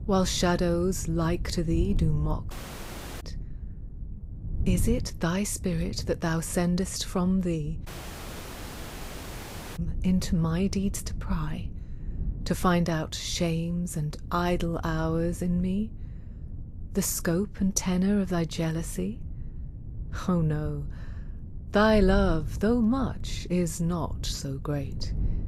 while shadows like to thee do mock sight? Is it thy spirit that thou sendest from thee, home, into my deeds to pry? To find out shames and idle hours in me, the scope and tenor of thy jealousy? Oh, no, thy love, though much, is not so great.